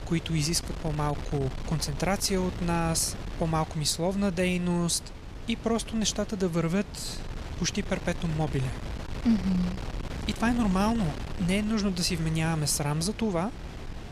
които изискват по-малко концентрация от нас по-малко мисловна дейност и просто нещата да вървят почти перпетно мобиле mm-hmm. и това е нормално не е нужно да си вменяваме срам за това,